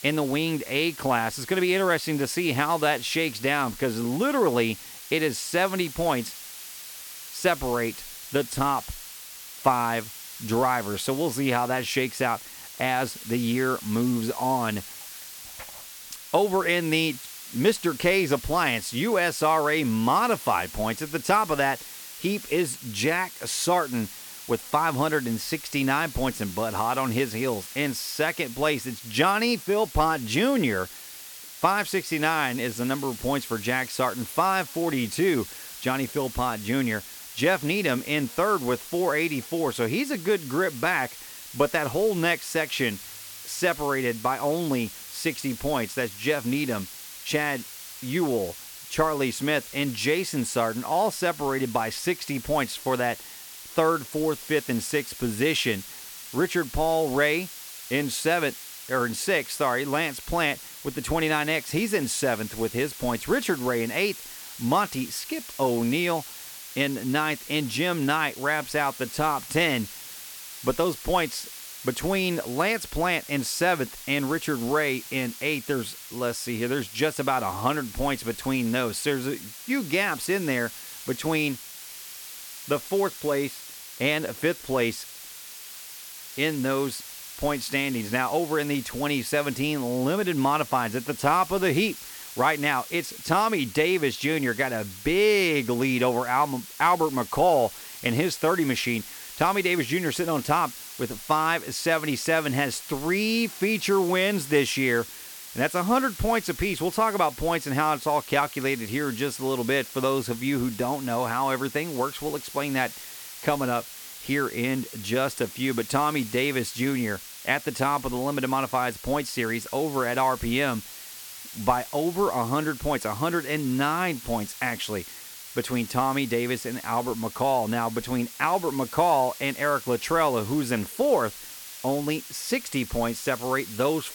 in the winged A class. It's going to be interesting to see how that shakes down because literally it is 70 points separate the top five drivers. So we'll see how that shakes out as the year moves on. Over in the Mr. K's appliance, USRA modified points at the top of that heap is Jack Sarton. With 569 points and butt hot on his heels. In second place, it's Johnny Philpott Jr. 569 is the number of points for Jack Sarton. 542, Johnny Philpott Jr. Jeff Needham in third with 484. So he's a good grip back, but that whole next section separated by only 60 points. That's Jeff Needham, Chad Ewell, Charlie Smith, and Jason Sarton all separated by 60 points for that. Third, fourth, fifth, and sixth position. Richard Paul Ray in seventh or in sixth. Sorry, Lance Plant with the 29X. He's in seventh with his points. Richard Ray in eighth. Monty Skip O'Neill in ninth. And Jim Knight wraps out the top ten. But those points between Lance Plant in seventh and Richard Ray in eighth. There's let's see here. There's just about a hundred points between those. So there's a few gaps in there between. The fourth place and fifth place in those point standings. Now, over in the 2017 Limited Modifieds, at the top of the heap right now, it's Tommy Davis Jr. got a big lead over Albert McCall in his 30 machine. Tommy Davis Jr. sitting on top with 577, has three feature wins this year. And that's 100 points apiece. We'll talk about points and how it's all calculated here just a little bit. For those of you who don't know how everything works, we'll explain that coming up here in just a few. But Tommy Davis Jr. at the top of the Limited Modified point Series over at RPM by over 100 points. 109 points, actually, between Tommy Davis and Albert McCall. Now, between Albert McCall and Eric Latrella, who's in 4th, only 60 points separate those